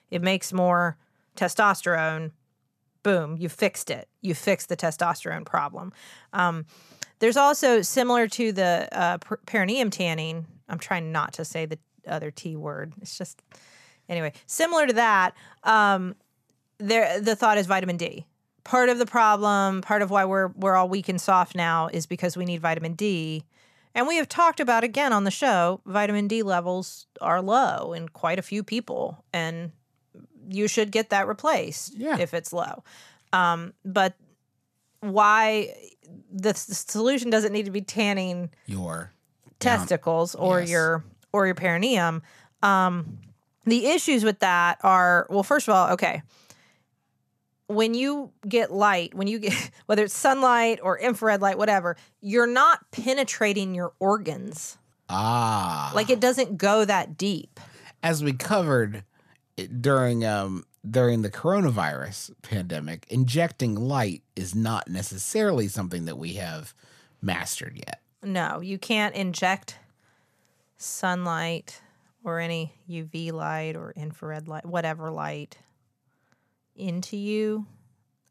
It makes more testosterone. Boom, you fixed it. You fixed the testosterone problem. Um, there's also similar to the uh, per- perineum tanning. I'm trying not to say the other T word. It's just. Anyway, similar to that, um, there, the thought is vitamin D. Part of the problem, part of why we're we're all weak and soft now, is because we need vitamin D. And we have talked about again on the show, vitamin D levels are low in quite a few people, and you should get that replaced yeah. if it's low. Um, but why the, the solution doesn't need to be tanning your testicles um, or yes. your or your perineum. Um, the issues with that are, well first of all, okay. When you get light, when you get whether it's sunlight or infrared light whatever, you're not penetrating your organs. Ah. Like it doesn't go that deep. As we covered it during um during the coronavirus pandemic, injecting light is not necessarily something that we have mastered yet. No, you can't inject sunlight or any UV light or infrared light, whatever light, into you.